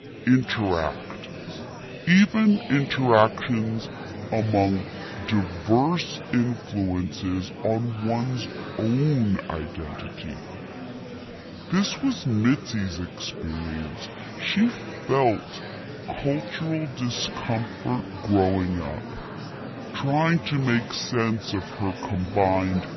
interact. Even interactions among diverse influences on one's own identity. This was Mitzi's experience. She felt cultural discomfort growing up, trying to make sense of her combined